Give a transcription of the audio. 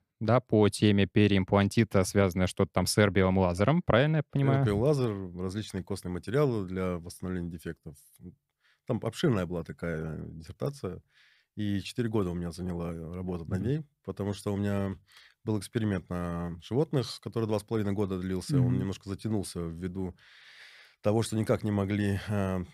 да, по теме переимплантита, связанная что-то там с эрбиевым лазером, правильно я понимаю? Эрбиевый лазер, различные костные материалы для восстановления дефектов. Там обширная была такая диссертация, и четыре года у меня заняла работа над ней, потому что у меня был эксперимент на животных, который два с половиной года длился, mm-hmm. он немножко затянулся ввиду того, что никак не могли